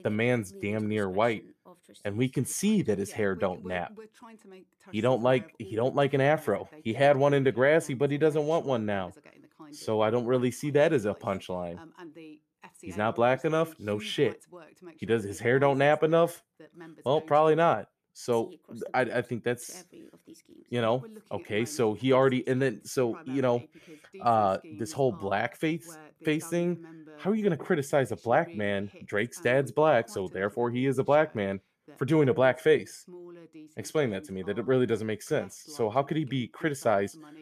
The man's damn near white, and we can see that his hair don't nap. He don't like he don't like an afro. He had one in Degrassi, grassy, but he doesn't want one now. So I don't really see that as a punchline. He's not black enough. No shit. He does his hair don't nap enough. Well, probably not. So I I think that's you know. Okay, so he already and then so you know uh this whole blackface face thing, how are you gonna criticize a black man? Drake's dad's black, so therefore he is a black man for doing a black face. Explain that to me, that it really doesn't make sense. So, how could he be criticized